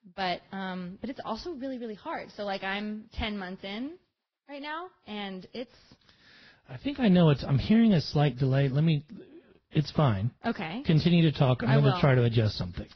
but, um, but it's also really, really hard. So like I'm 10 months in right now and it's i think i know it's i'm hearing a slight delay let me it's fine okay continue to talk i'm going to try to adjust something